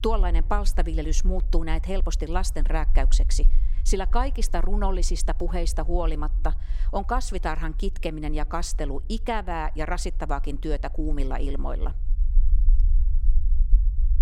Tuollainen palstaviljelys muuttuu näet helposti lasten rääkkäykseksi, sillä kaikista runollisista puheista huolimatta on kasvitarhan kitkeminen ja kastelu ikävää ja rasittavaakin työtä kuumilla ilmoilla.